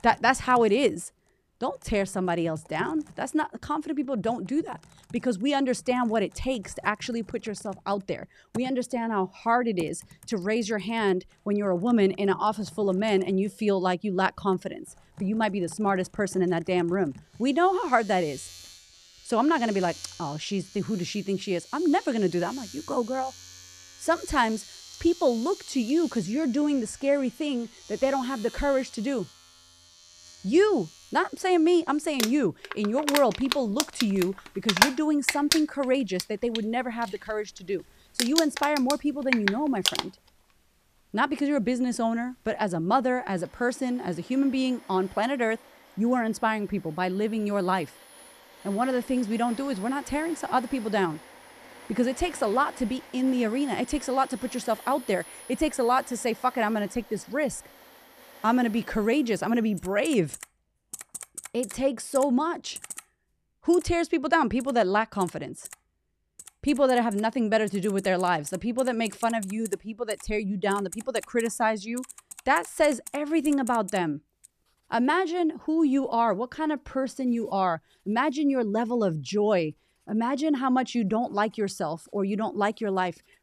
That, that's how it is. Don't tear somebody else down. That's not confident people don't do that because we understand what it takes to actually put yourself out there. We understand how hard it is to raise your hand when you're a woman in an office full of men and you feel like you lack confidence, but you might be the smartest person in that damn room. We know how hard that is. So I'm not gonna be like, oh, she's the, who does she think she is? I'm never gonna do that. I'm like, you go, girl. Sometimes people look to you because you're doing the scary thing that they don't have the courage to do. You, not saying me, I'm saying you. In your world, people look to you because you're doing something courageous that they would never have the courage to do. So you inspire more people than you know, my friend. Not because you're a business owner, but as a mother, as a person, as a human being on planet Earth, you are inspiring people by living your life. And one of the things we don't do is we're not tearing some other people down because it takes a lot to be in the arena. It takes a lot to put yourself out there. It takes a lot to say, fuck it, I'm gonna take this risk. I'm gonna be courageous. I'm gonna be brave. It takes so much. Who tears people down? People that lack confidence, people that have nothing better to do with their lives, the people that make fun of you, the people that tear you down, the people that criticize you. That says everything about them. Imagine who you are, what kind of person you are. Imagine your level of joy. Imagine how much you don't like yourself or you don't like your life